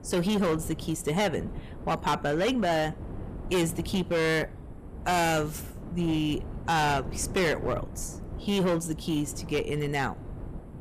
so he holds the keys to heaven while papa legba is the keeper of the uh spirit worlds he holds the keys to get in and out